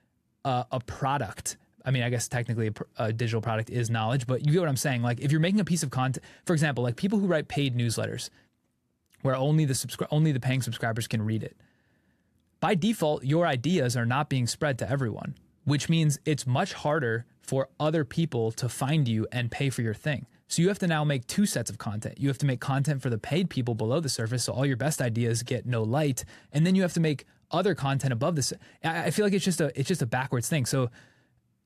uh, a product. I mean, I guess technically a, pr- a digital product is knowledge, but you get what I'm saying. Like if you're making a piece of content, for example, like people who write paid newsletters where only the subscri- only the paying subscribers can read it, by default, your ideas are not being spread to everyone. Which means it's much harder for other people to find you and pay for your thing. So you have to now make two sets of content. You have to make content for the paid people below the surface, so all your best ideas get no light. And then you have to make other content above this. Su- I feel like it's just a it's just a backwards thing. So,